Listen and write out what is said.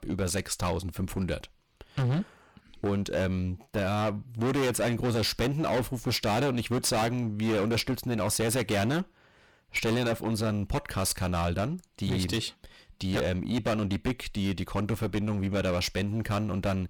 über 6.500. Mhm. Und ähm, da wurde jetzt ein großer Spendenaufruf gestartet. Und ich würde sagen, wir unterstützen den auch sehr, sehr gerne. Stellen ihn auf unseren Podcast-Kanal dann. Die, Richtig. die ja. ähm, IBAN und die BIC, die, die Kontoverbindung, wie man da was spenden kann. Und dann